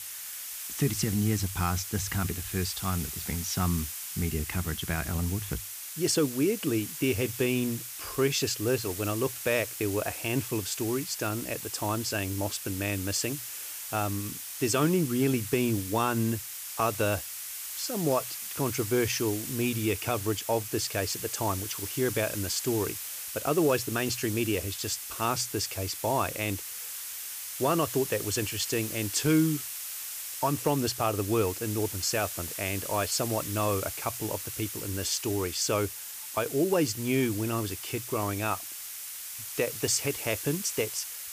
37 years have passed, this can't be the first time that there's been some media coverage about Alan Woodford. Yeah, so weirdly, there had been precious little. When I looked back, there were a handful of stories done at the time saying Mospen Man missing. Um, there's only really been one other somewhat controversial media coverage of this case at the time, which we'll hear about in the story. But otherwise, the mainstream media has just passed this case by. And one, I thought that was interesting. And two, I'm from this part of the world in Northern Southland, and I somewhat know a couple of the people in this story. So I always knew when I was a kid growing up that this had happened, that